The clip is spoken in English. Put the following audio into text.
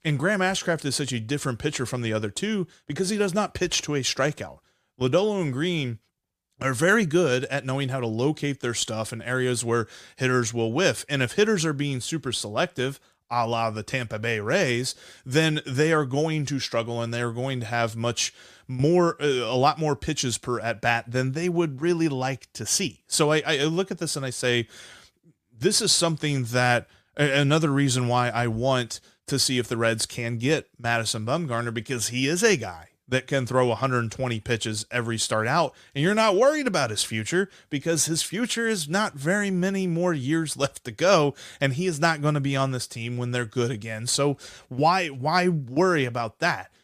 And Graham Ashcraft is such a different pitcher from the other two because he does not pitch to a strikeout. Lodolo and Green are very good at knowing how to locate their stuff in areas where hitters will whiff. And if hitters are being super selective, a la the Tampa Bay Rays, then they are going to struggle and they are going to have much more, uh, a lot more pitches per at bat than they would really like to see. So I, I look at this and I say, this is something that a, another reason why I want to see if the Reds can get Madison Bumgarner, because he is a guy that can throw 120 pitches every start out and you're not worried about his future because his future is not very many more years left to go and he is not going to be on this team when they're good again so why why worry about that